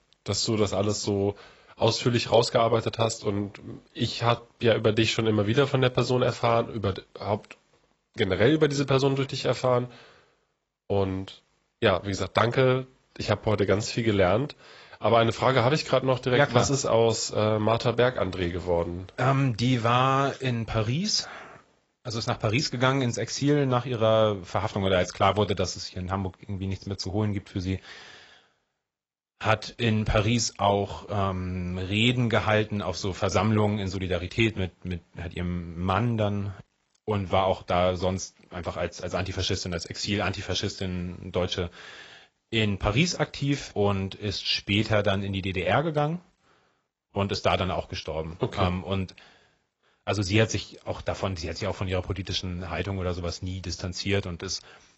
dass du das alles so ausführlich rausgearbeitet hast. Und ich habe ja über dich schon immer wieder von der Person erfahren, überhaupt. Generell über diese Person durch dich erfahren. Und ja, wie gesagt, danke. Ich habe heute ganz viel gelernt. Aber eine Frage habe ich gerade noch direkt. Ja, Was ist aus äh, Martha Berg-André geworden? Ähm, die war in Paris, also ist nach Paris gegangen ins Exil nach ihrer Verhaftung. Oder als klar wurde, dass es hier in Hamburg irgendwie nichts mehr zu holen gibt für sie, hat in Paris auch ähm, Reden gehalten, auch so Versammlungen in Solidarität mit, mit hat ihrem Mann dann und war auch da sonst einfach als, als Antifaschistin als Exil-Antifaschistin Deutsche in Paris aktiv und ist später dann in die DDR gegangen und ist da dann auch gestorben okay. ähm, und also sie hat sich auch davon sie hat sich auch von ihrer politischen Haltung oder sowas nie distanziert und ist